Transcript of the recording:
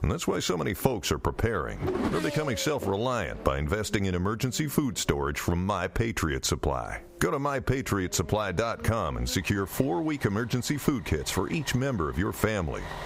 and that's why so many folks are preparing. They're becoming self reliant by investing in emergency food storage from My Patriot Supply. Go to MyPatriotsupply.com and secure four week emergency food kits for each member of your family.